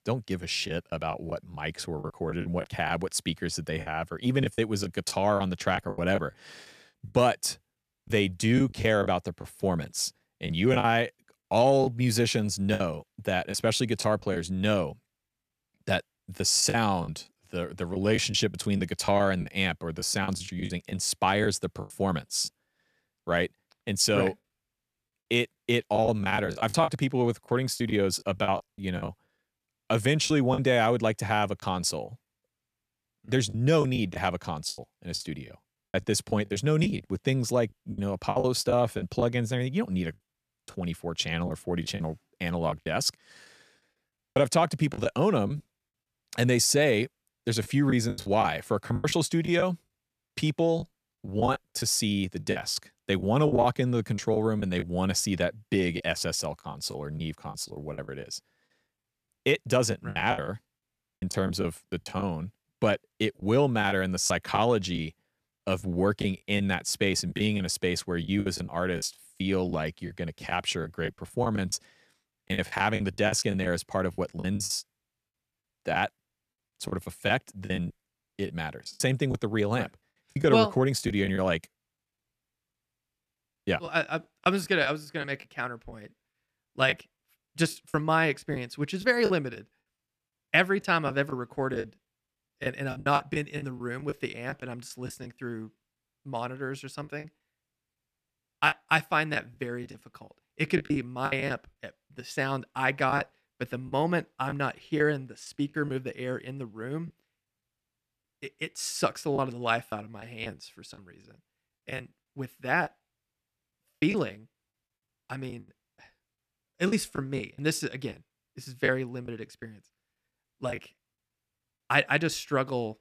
don't give a shit about what mics were recorded and what cab, what speakers that they have, or even if it was a guitar on the track or whatever. But they do care about the performance. And you and I, all musicians know that, especially guitar players, know that the sound, the, the relationship between the guitar and the amp or the sounds that you're using inspires the performance right and so right. it it all matters i've talked to people with recording studios about you know eventually one day i would like to have a console mm-hmm. there's no need to have a console in a studio at this point there's no need with things like you know apollo stuff and plugins and everything you don't need a 24 channel or 40 channel analog desk but i've talked to people that own them and they say there's a few reasons why for a commercial studio people want to see the desk they want to walk in the control room and they want to see that big SSL console or Neve console or whatever it is. It doesn't right. matter in terms of the tone, but it will matter in the psychology of working in that space and being in a space where you as an artist feel like you're going to capture a great performance. And if having the desk in there is part of what lends that sort of effect, then it matters. Same thing with the real right. amp. If you go to well, a recording studio and you're like, yeah. Well, I was I, just gonna I was just gonna make a counterpoint. Like, just from my experience, which is very limited, every time I've ever recorded and, and I've not been in the room with the amp, and I'm just listening through monitors or something, I I find that very difficult. It could be my amp, the sound I got, but the moment I'm not hearing the speaker move the air in the room, it, it sucks a lot of the life out of my hands for some reason. And with that feeling i mean at least for me and this is again this is very limited experience like i i just struggle